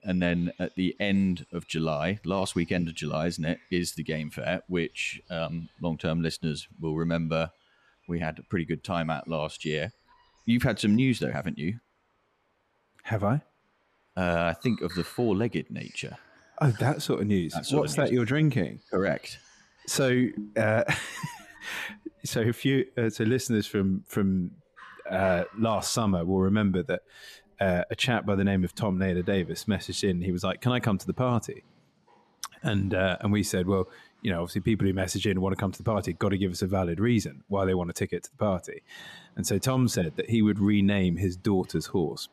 And then at the end of July, last weekend of July, isn't it, is the game fair, which um, long term listeners will remember we had a pretty good time at last year. You've had some news, though, haven't you? Have I? Uh, I think of the four legged nature. Oh, that sort of news. That sort What's of that news. you're drinking? Correct. So, uh, so if you, uh, so listeners from from uh, last summer will remember that uh, a chap by the name of Tom Nader Davis messaged in. He was like, "Can I come to the party?" And uh, and we said, "Well, you know, obviously people who message in want to come to the party got to give us a valid reason why they want a ticket to the party." And so Tom said that he would rename his daughter's horse,